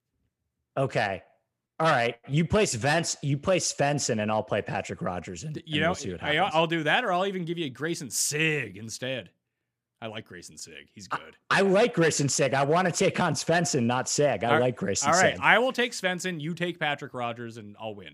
Okay. All right. You place Svens- You play Svenson, and I'll play Patrick Rogers. And you and know, we'll see what I, I'll do that or I'll even give you a Grayson Sig instead. I like Grayson Sig. He's good. I, I like Grayson Sig. I want to take on Svensson, not Sig. I all like Grayson Sig. All right. Sig. I will take Svenson. You take Patrick Rogers and I'll